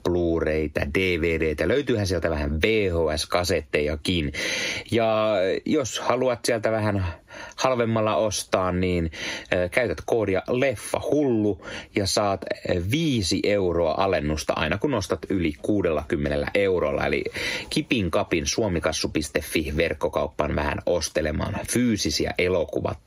Blu-rayta, DVDtä. Löytyyhän sieltä vähän VHS-kasettejakin. Ja jos haluat sieltä vähän halvemmalla ostaa, niin käytät koodia leffa hullu, ja saat viisi euroa alennusta aina kun ostat yli 60 eurolla. Eli kipin kapin suomikassu.fi-verkkokauppaan vähän ostelemaan fyysisiä